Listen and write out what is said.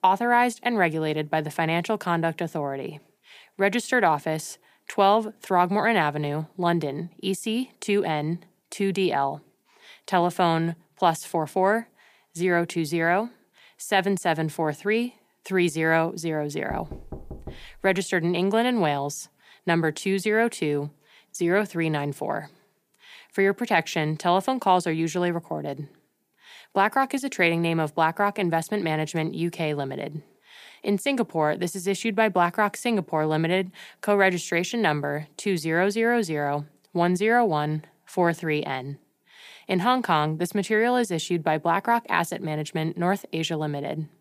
authorised and regulated by the Financial Conduct Authority. Registered office: 12 Throgmorton Avenue, London, EC2N 2DL. Telephone: +44 020 77433000 three, zero, zero, zero. registered in England and Wales number 2020394 For your protection telephone calls are usually recorded BlackRock is a trading name of BlackRock Investment Management UK Limited In Singapore this is issued by BlackRock Singapore Limited co-registration number 200010143N in Hong Kong, this material is issued by BlackRock Asset Management North Asia Limited,